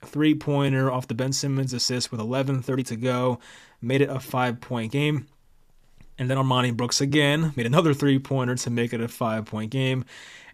three pointer off the ben simmons assist with 1130 to go made it a five point game and then Armani Brooks again made another three-pointer to make it a five-point game.